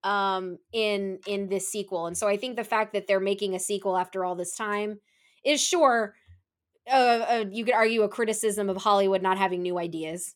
um in in this sequel and so I think the fact that they're making a sequel after all this time is sure uh, uh, you could argue a criticism of hollywood not having new ideas